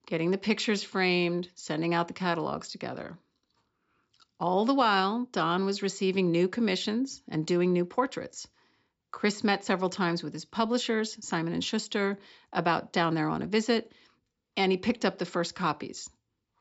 Getting the pictures framed, sending out the catalogs together. All the while, Don was receiving new commissions and doing new portraits. Chris met several times with his publishers, Simon and Schuster, about down there on a visit, and he picked up the first copies.